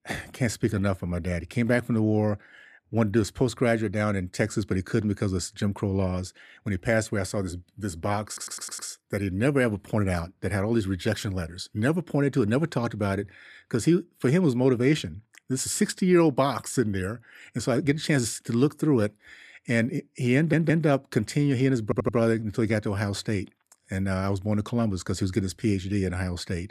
I can't speak enough of my dad. He came back from the war, wanted to do his postgraduate down in Texas, but he couldn't because of Jim Crow laws. When he passed away, I saw this, this box that he never ever pointed out that had all these rejection letters. Never pointed to it, never talked about it because he for him it was motivation. This is a 60-year-old box sitting there. And so I get a chance to look through it. And it, he ended up continuing, he and his brother, until he got to Ohio State. And uh, I was born in Columbus because he was getting his PhD in Ohio